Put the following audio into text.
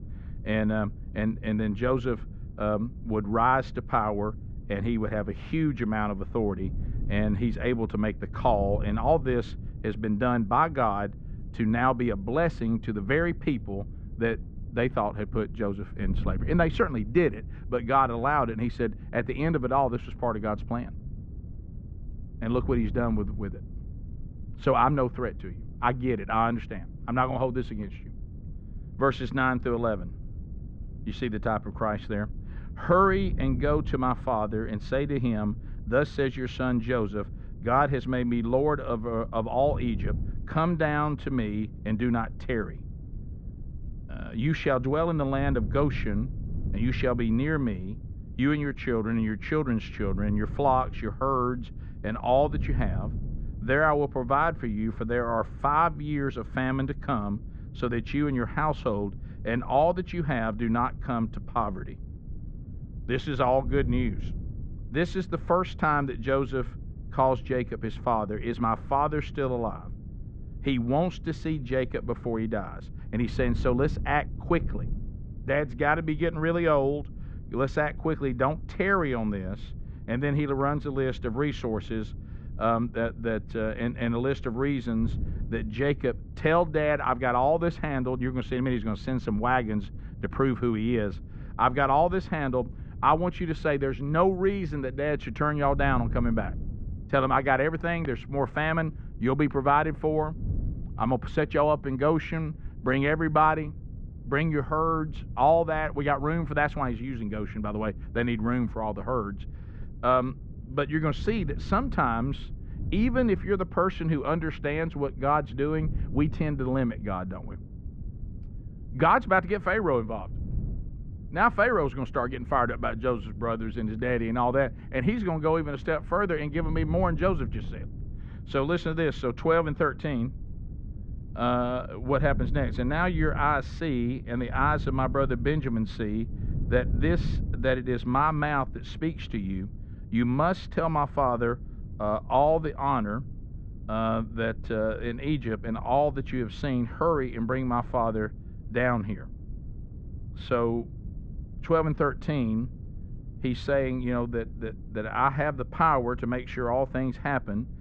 and um, and and then joseph um, would rise to power and he would have a huge amount of authority and he's able to make the call and all this has been done by god to now be a blessing to the very people that they thought had put Joseph in slavery. And they certainly did it, but God allowed it. And he said, At the end of it all, this was part of God's plan. And look what he's done with with it. So I'm no threat to you. I get it. I understand. I'm not gonna hold this against you. Verses nine through eleven. You see the type of Christ there. Hurry and go to my father and say to him, Thus says your son Joseph, God has made me Lord of, uh, of all Egypt. Come down to me and do not tarry. You shall dwell in the land of Goshen, and you shall be near me, you and your children, and your children's children, your flocks, your herds, and all that you have. There I will provide for you, for there are five years of famine to come, so that you and your household and all that you have do not come to poverty. This is all good news. This is the first time that Joseph calls Jacob his father. Is my father still alive? He wants to see Jacob before he dies, and he's saying, so let's act quickly. Dad's got to be getting really old. Let's act quickly. Don't tarry on this. And then he runs a list of resources um, that, that uh, and, and a list of reasons that Jacob, tell Dad I've got all this handled. You're going to see in a he's going to send some wagons to prove who he is. I've got all this handled. I want you to say there's no reason that Dad should turn you all down on coming back. Tell him I got everything. There's more famine. You'll be provided for. I'm going to set y'all up in Goshen, bring everybody, bring your herds, all that. We got room for That's why he's using Goshen, by the way. They need room for all the herds. Um, but you're going to see that sometimes, even if you're the person who understands what God's doing, we tend to limit God, don't we? God's about to get Pharaoh involved. Now, Pharaoh's going to start getting fired up by Joseph's brothers and his daddy and all that. And he's going to go even a step further and give him more than Joseph just said. So, listen to this. So, 12 and 13. Uh, what happens next? And now your eyes see, and the eyes of my brother Benjamin see that this—that it is my mouth that speaks to you. You must tell my father uh, all the honor uh, that uh, in Egypt, and all that you have seen. Hurry and bring my father down here. So, twelve and thirteen. He's saying, you know, that that that I have the power to make sure all things happen.